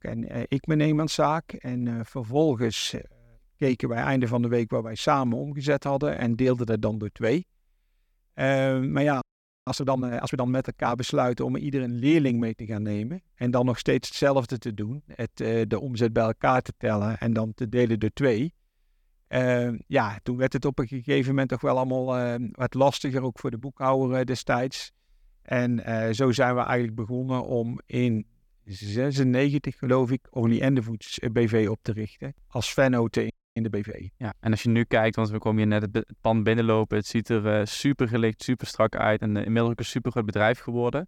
en uh, ik mijn eenmanszaak. En uh, vervolgens uh, keken wij einde van de week waar wij samen omgezet hadden en deelden dat dan door twee. Uh, maar ja, als, er dan, uh, als we dan met elkaar besluiten om ieder een leerling mee te gaan nemen en dan nog steeds hetzelfde te doen, het, uh, de omzet bij elkaar te tellen en dan te delen door twee. Uh, ja, toen werd het op een gegeven moment toch wel allemaal uh, wat lastiger, ook voor de boekhouder uh, destijds. En uh, zo zijn we eigenlijk begonnen om in 96, geloof ik, Only Endervoets BV op te richten. Als fan in de BV. Ja, en als je nu kijkt, want we komen hier net het pand binnenlopen, het ziet er uh, super gelicht, super strak uit en uh, inmiddels ook een super groot bedrijf geworden.